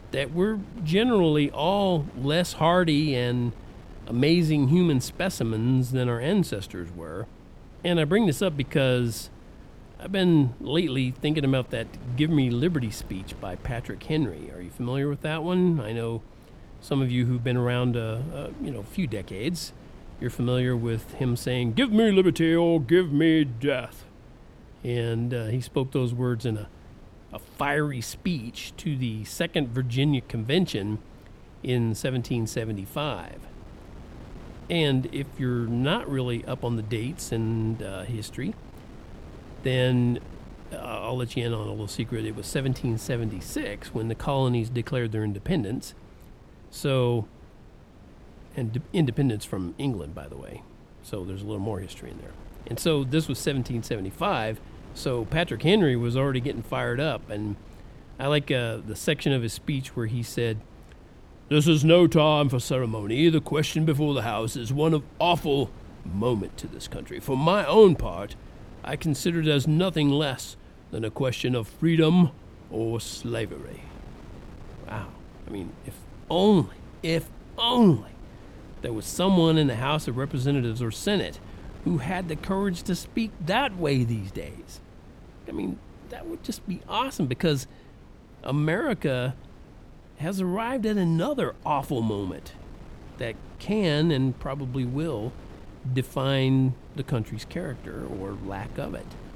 that we're generally all less hardy and amazing human specimens than our ancestors were. And I bring this up because I've been lately thinking about that Give Me Liberty speech by Patrick Henry. Are you familiar with that one? I know. Some of you who've been around a uh, uh, you know, few decades, you're familiar with him saying, Give me liberty or give me death. And uh, he spoke those words in a, a fiery speech to the Second Virginia Convention in 1775. And if you're not really up on the dates and uh, history, then uh, I'll let you in on a little secret. It was 1776 when the colonies declared their independence. So, and independence from England, by the way. So, there's a little more history in there. And so, this was 1775. So, Patrick Henry was already getting fired up. And I like uh, the section of his speech where he said, This is no time for ceremony. The question before the House is one of awful moment to this country. For my own part, I consider it as nothing less than a question of freedom or slavery. Wow. I mean, if. Only if only there was someone in the House of Representatives or Senate who had the courage to speak that way these days. I mean, that would just be awesome because America has arrived at another awful moment that can and probably will define the country's character or lack of it.